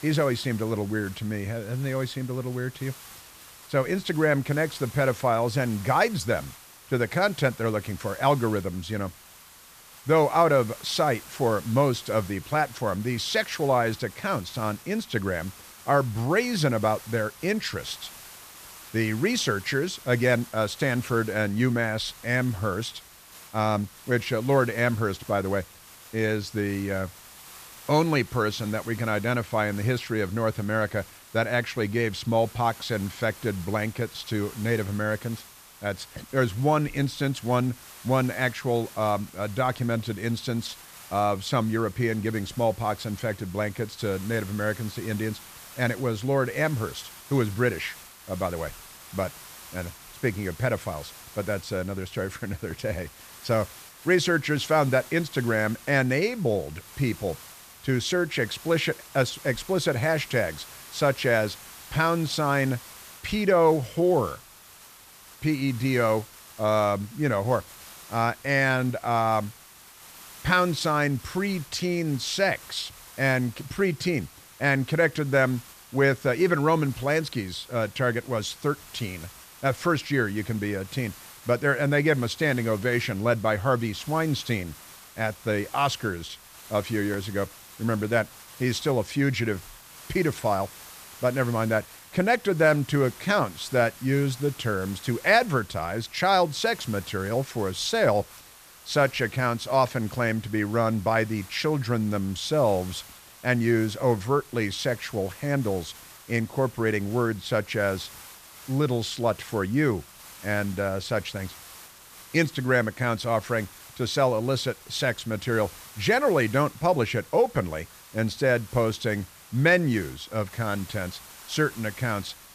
he's always seemed a little weird to me and they always seemed a little weird to you so instagram connects the pedophiles and guides them to the content they're looking for algorithms you know Though out of sight for most of the platform, these sexualized accounts on Instagram are brazen about their interests. The researchers, again, uh, Stanford and UMass Amherst, um, which uh, Lord Amherst, by the way, is the uh, only person that we can identify in the history of North America that actually gave smallpox-infected blankets to Native Americans. That's there's one instance, one. One actual um, a documented instance of some European giving smallpox-infected blankets to Native Americans, to Indians, and it was Lord Amherst, who was British, uh, by the way. But and speaking of pedophiles, but that's another story for another day. So researchers found that Instagram enabled people to search explicit uh, explicit hashtags such as pound sign p e d o horror, p e d o, um, you know horror. Uh, and uh, pound sign pre-teen sex and teen and connected them with uh, even Roman Polanski's uh, target was thirteen. At first year you can be a teen, but and they gave him a standing ovation led by Harvey Swinstein at the Oscars a few years ago. Remember that he's still a fugitive pedophile. But never mind that. Connected them to accounts that use the terms to advertise child sex material for sale. Such accounts often claim to be run by the children themselves and use overtly sexual handles, incorporating words such as little slut for you and uh, such things. Instagram accounts offering to sell illicit sex material generally don't publish it openly, instead, posting menus of contents. Certain accounts